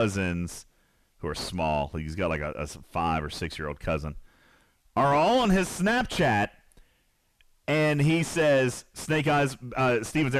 who are small. He's got like a, a five or six year old cousin. Are all on his Snapchat, and he says, "Snake Eyes, uh, Stephen's